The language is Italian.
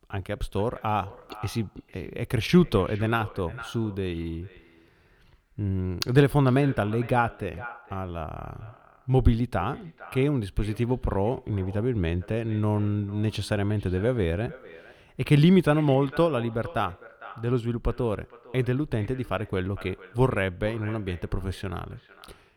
anche App Store, ha, e si, è cresciuto ed è nato su dei, mh, delle fondamenta legate alla mobilità che un dispositivo pro inevitabilmente non necessariamente deve avere e che limitano molto la libertà dello sviluppatore e dell'utente di fare quello che vorrebbe in un ambiente professionale